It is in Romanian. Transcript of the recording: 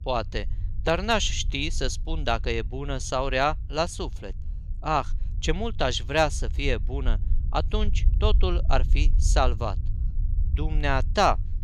poate, dar n-aș ști să spun dacă e bună sau rea la suflet. Ah, ce mult aș vrea să fie bună, atunci totul ar fi salvat. Dumneata,